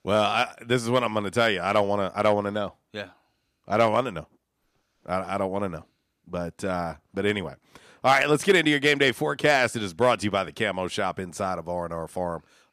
well I, this is what i'm going to tell you i don't want to i don't want to know yeah i don't want to know i, I don't want to know but uh, but anyway, all right. Let's get into your game day forecast. It is brought to you by the Camo Shop inside of R and R Farm